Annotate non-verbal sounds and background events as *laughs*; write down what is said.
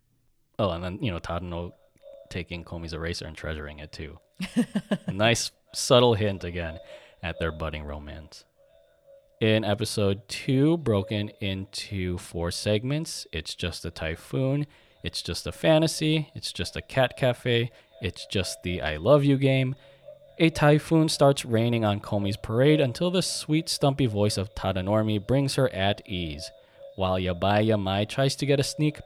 oh and then you know todd and o- Taking Komi's eraser and treasuring it too. *laughs* a nice subtle hint again at their budding romance. In episode two, broken into four segments it's just a typhoon, it's just a fantasy, it's just a cat cafe, it's just the I love you game. A typhoon starts raining on Komi's parade until the sweet, stumpy voice of Tadanormi brings her at ease, while Yabai Yamai tries to get a sneak